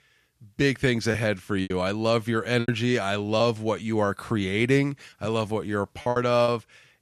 big things ahead for you. I love your energy. I love what you are creating. I love what you're a part of,